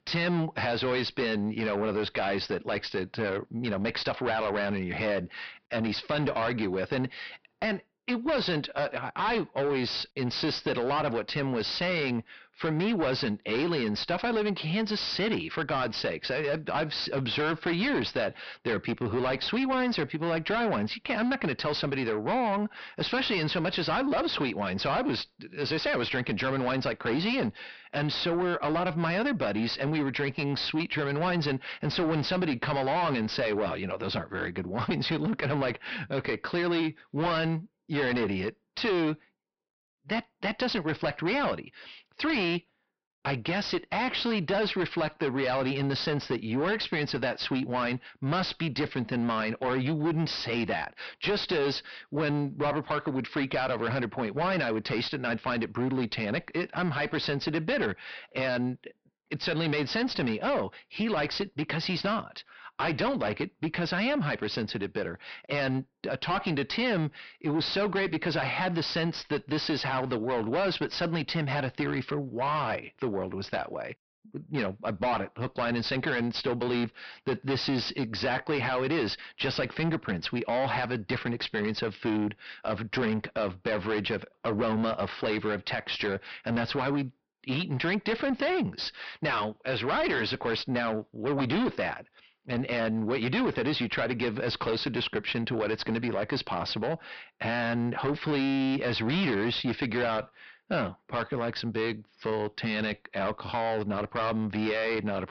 Tim has always been, you know, one of those guys that likes to, to you know, make stuff rattle around in your head, and he's fun to argue with, and and. It wasn't. Uh, I always insist that a lot of what Tim was saying for me wasn't alien stuff. I live in Kansas City, for God's sakes. I, I've observed for years that there are people who like sweet wines, there are people who like dry wines. You can't, I'm not going to tell somebody they're wrong, especially in so much as I love sweet wine. So I was, as I say, I was drinking German wines like crazy, and and so were a lot of my other buddies, and we were drinking sweet German wines. And and so when somebody would come along and say, well, you know, those aren't very good wines, you look at them like, okay, clearly one you're an idiot. Two, that that doesn't reflect reality. Three, I guess it actually does reflect the reality in the sense that your experience of that sweet wine must be different than mine or you wouldn't say that. Just as when Robert Parker would freak out over a 100 point wine I would taste it and I'd find it brutally tannic, it, I'm hypersensitive bitter and it suddenly made sense to me. Oh, he likes it because he's not. I don't like it because I am hypersensitive, bitter. And uh, talking to Tim, it was so great because I had the sense that this is how the world was. But suddenly, Tim had a theory for why the world was that way. You know, I bought it hook, line, and sinker and still believe that this is exactly how it is. Just like fingerprints, we all have a different experience of food, of drink, of beverage, of aroma, of flavor, of texture. And that's why we eat and drink different things. Now, as writers, of course, now what do we do with that? And, and what you do with it is you try to give as close a description to what it's going to be like as possible. And hopefully, as readers, you figure out oh, Parker likes some big, full tannic alcohol, not a problem. VA, not a